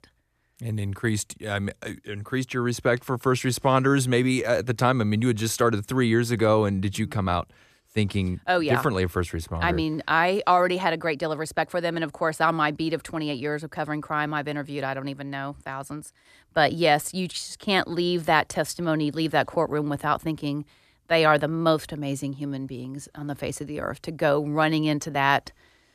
And increased, um, increased your respect for first responders. Maybe at the time, I mean, you had just started three years ago, and did you come out? thinking oh, yeah. differently of first responders. I mean, I already had a great deal of respect for them and of course on my beat of 28 years of covering crime, I've interviewed I don't even know thousands. But yes, you just can't leave that testimony, leave that courtroom without thinking they are the most amazing human beings on the face of the earth to go running into that